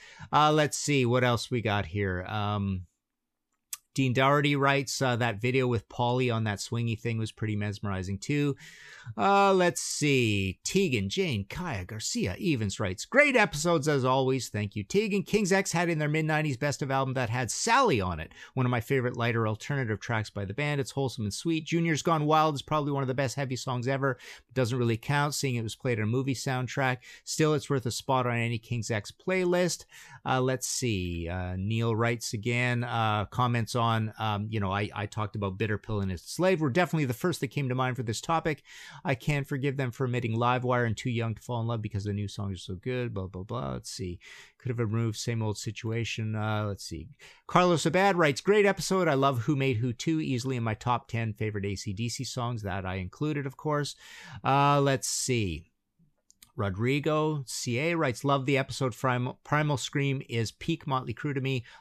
uh let's see what else we got here um Dean Dougherty writes, uh, that video with Polly on that swingy thing was pretty mesmerizing too. Uh, let's see. Tegan, Jane, Kaya, Garcia, Evans writes, great episodes as always. Thank you, Tegan. King's X had in their mid 90s best of album that had Sally on it. One of my favorite lighter alternative tracks by the band. It's wholesome and sweet. Junior's Gone Wild is probably one of the best heavy songs ever. doesn't really count, seeing it was played on a movie soundtrack. Still, it's worth a spot on any King's X playlist. Uh, let's see. Uh, Neil writes again, uh, comments on on um, you know I, I talked about bitter pill and his slave were definitely the first that came to mind for this topic i can't forgive them for omitting live wire and too young to fall in love because the new song is so good blah blah blah let's see could have removed same old situation uh, let's see carlos abad writes great episode i love who made who too easily in my top 10 favorite acdc songs that i included of course uh, let's see Rodrigo CA writes, love the episode Primal, Primal Scream is Peak, Motley Crue to Me.